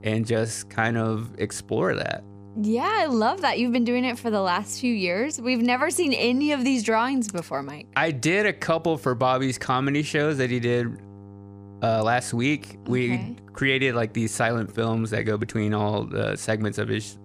and just kind of explore that. Yeah, I love that. You've been doing it for the last few years. We've never seen any of these drawings before, Mike. I did a couple for Bobby's comedy shows that he did uh, last week, we okay. created like these silent films that go between all the segments of his